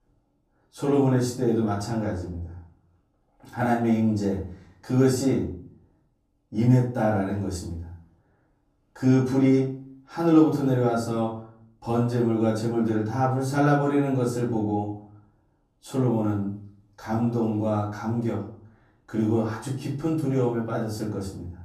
솔로몬의 시대에도 마찬가지입니다. 하나님의 임제, 그것이 임했다라는 것입니다. 그 불이 하늘로부터 내려와서 번재물과 재물들을 다 불살라버리는 것을 보고 솔로몬은 감동과 감격, 그리고 아주 깊은 두려움에 빠졌을 것입니다.